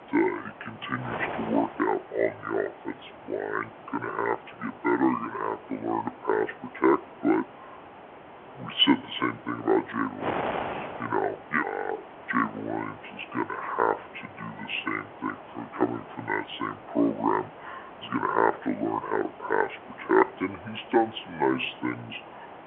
uh, he continues to work out on the offensive line. Going to have to get better. Going to have to learn to pass protect. But we said the same thing about Javen Williams. You know, yep. uh, Javen Williams is going to have to do the same thing. from Coming from that same program, he's going to have to learn how to pass protect. And he's done some nice things